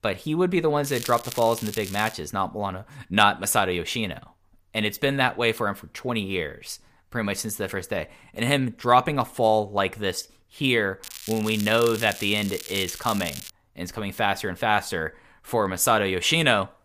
but he would be the ones that drop the falls in the big matches not, Milano, not masato yoshino and it's been that way for him for 20 years pretty much since the first day and him dropping a fall like this here when we know that the end is coming and it's coming faster and faster for masato yoshino